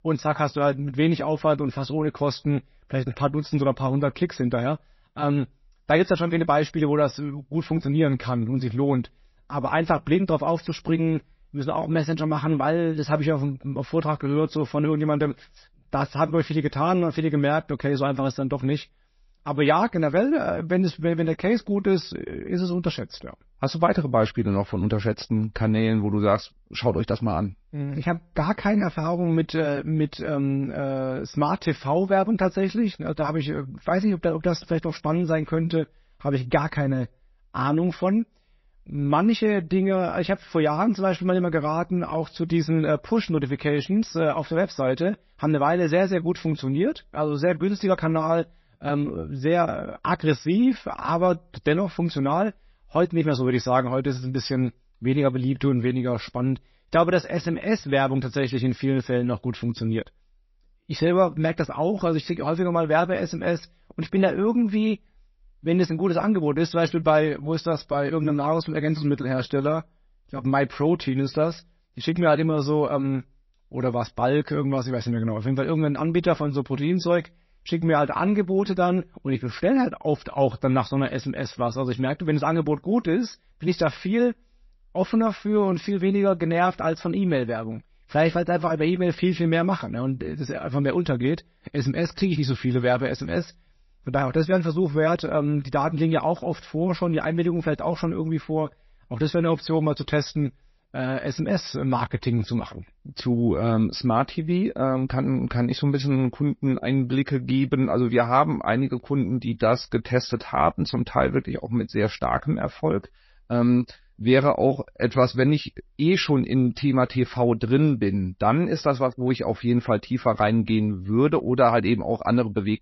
Und zack, hast du halt mit wenig Aufwand und fast ohne Kosten, vielleicht ein paar Dutzend oder ein paar hundert Klicks hinterher. Ähm, da gibt es ja halt schon viele Beispiele, wo das gut funktionieren kann und sich lohnt. Aber einfach blind drauf aufzuspringen, müssen auch Messenger machen, weil das habe ich auf dem Vortrag gehört, so von irgendjemandem, das hat ich viele getan und viele gemerkt, okay, so einfach ist dann doch nicht. Aber ja, generell, wenn wenn der Case gut ist, ist es unterschätzt. Hast du weitere Beispiele noch von unterschätzten Kanälen, wo du sagst, schaut euch das mal an? Ich habe gar keine Erfahrung mit mit, ähm, Smart TV-Werbung tatsächlich. Da habe ich, weiß nicht, ob das vielleicht auch spannend sein könnte, habe ich gar keine Ahnung von. Manche Dinge, ich habe vor Jahren zum Beispiel mal immer geraten, auch zu diesen Push-Notifications auf der Webseite, haben eine Weile sehr, sehr gut funktioniert. Also sehr günstiger Kanal. Ähm, sehr aggressiv, aber dennoch funktional. Heute nicht mehr so, würde ich sagen. Heute ist es ein bisschen weniger beliebt und weniger spannend. Ich glaube, dass SMS-Werbung tatsächlich in vielen Fällen noch gut funktioniert. Ich selber merke das auch. Also, ich schicke häufiger mal Werbe-SMS und ich bin da irgendwie, wenn es ein gutes Angebot ist, zum Beispiel bei, wo ist das, bei irgendeinem Nahrungs- und Ergänzungsmittelhersteller. Ich glaube, MyProtein ist das. Die schicken mir halt immer so, ähm, oder was, Balk, irgendwas, ich weiß nicht mehr genau. Auf jeden Fall irgendein Anbieter von so Proteinzeug. Schicken mir halt Angebote dann und ich bestelle halt oft auch dann nach so einer SMS was. Also ich merke, wenn das Angebot gut ist, bin ich da viel offener für und viel weniger genervt als von E-Mail-Werbung. Vielleicht, weil es einfach über E-Mail viel, viel mehr machen ne? und das einfach mehr untergeht. SMS kriege ich nicht so viele Werbe, SMS. Von daher auch das wäre ein Versuch wert. Die Daten liegen ja auch oft vor, schon, die Einbindung fällt auch schon irgendwie vor. Auch das wäre eine Option, mal zu testen. SMS-Marketing zu machen. Zu ähm, Smart TV ähm, kann, kann ich so ein bisschen Kunden Einblicke geben. Also wir haben einige Kunden, die das getestet haben, zum Teil wirklich auch mit sehr starkem Erfolg. Ähm, wäre auch etwas, wenn ich eh schon im Thema TV drin bin, dann ist das was, wo ich auf jeden Fall tiefer reingehen würde oder halt eben auch andere